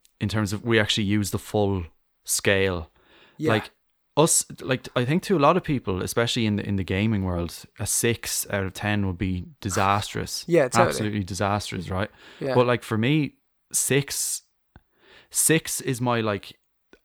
in terms of we actually use the full scale. Yeah. Like us, like I think to a lot of people, especially in the in the gaming world, a six out of ten would be disastrous. yeah, exactly. absolutely disastrous, right? Yeah. But like for me, six, six is my like.